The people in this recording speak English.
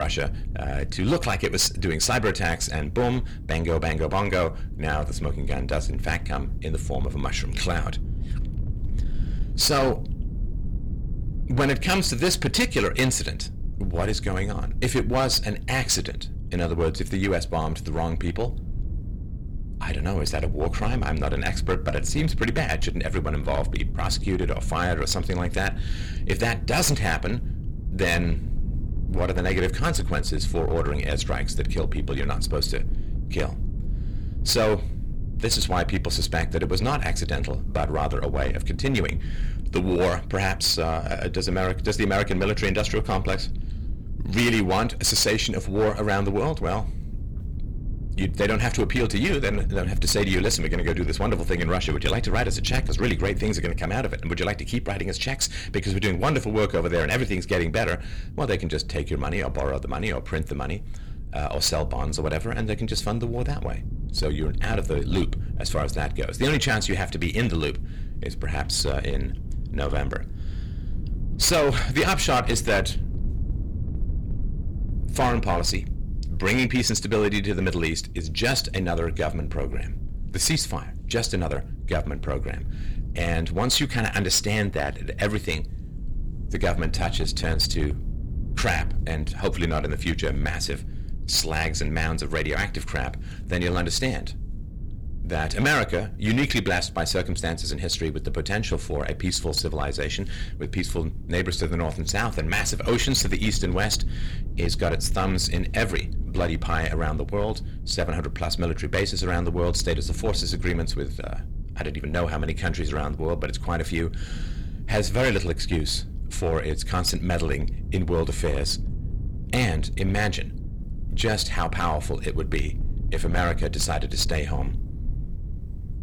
uh, to look like it was doing cyber attacks, and boom, bango, bango, bongo, now the smoking gun does, in fact, come in the form of a mushroom cloud. So, when it comes to this particular incident, what is going on? If it was an accident, in other words, if the US bombed the wrong people, I don't know, is that a war crime? I'm not an expert, but it seems pretty bad. Shouldn't everyone involved be prosecuted or fired or something like that? If that doesn't happen, then what are the negative consequences for ordering airstrikes that kill people you're not supposed to kill? So, this is why people suspect that it was not accidental, but rather a way of continuing the war, perhaps. Uh, does, America, does the American military industrial complex really want a cessation of war around the world? Well, you, they don't have to appeal to you, then they don't have to say to you, Listen, we're going to go do this wonderful thing in Russia. Would you like to write us a check? Because really great things are going to come out of it. And would you like to keep writing us checks? Because we're doing wonderful work over there and everything's getting better. Well, they can just take your money or borrow the money or print the money uh, or sell bonds or whatever, and they can just fund the war that way. So you're out of the loop as far as that goes. The only chance you have to be in the loop is perhaps uh, in November. So the upshot is that foreign policy bringing peace and stability to the middle east is just another government program the ceasefire just another government program and once you kind of understand that, that everything the government touches turns to crap and hopefully not in the future massive slags and mounds of radioactive crap then you'll understand that America, uniquely blessed by circumstances and history with the potential for a peaceful civilization, with peaceful neighbors to the north and south and massive oceans to the east and west, has got its thumbs in every bloody pie around the world, 700 plus military bases around the world, status of forces agreements with uh, I don't even know how many countries around the world, but it's quite a few, has very little excuse for its constant meddling in world affairs. And imagine just how powerful it would be if America decided to stay home.